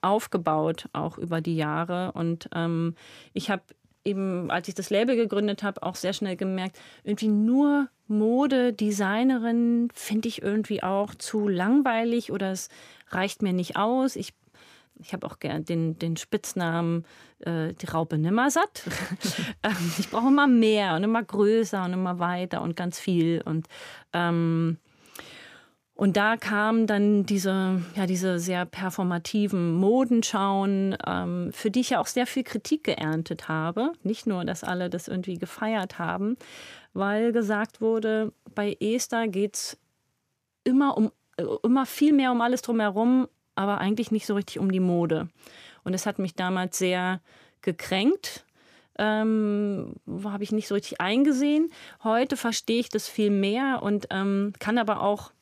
aufgebaut auch über die Jahre. Und ähm, ich habe eben, als ich das Label gegründet habe, auch sehr schnell gemerkt, irgendwie nur Modedesignerin finde ich irgendwie auch zu langweilig oder es reicht mir nicht aus. Ich ich habe auch gern den, den Spitznamen äh, Die Raupe nimmer satt. ich brauche immer mehr und immer größer und immer weiter und ganz viel. Und, ähm, und da kamen dann diese, ja, diese sehr performativen Modenschauen, ähm, für die ich ja auch sehr viel Kritik geerntet habe. Nicht nur, dass alle das irgendwie gefeiert haben, weil gesagt wurde: Bei Esther geht es immer, um, immer viel mehr um alles drumherum, aber eigentlich nicht so richtig um die Mode. Und es hat mich damals sehr gekränkt, ähm, habe ich nicht so richtig eingesehen. Heute verstehe ich das viel mehr und ähm, kann aber auch